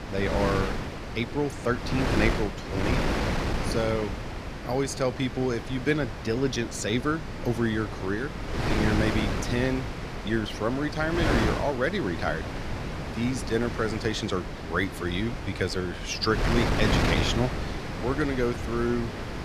They are April 13th and April 20th. So, I always tell people if you've been a diligent saver over your career and you're maybe 10 years from retirement or you're already retired, these dinner presentations are great for you because they're strictly educational. We're going to go through